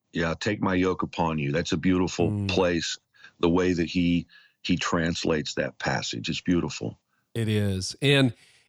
Yeah, I'll take my yoke upon you. That's a beautiful mm. place the way that he he translates that passage is beautiful. It is. And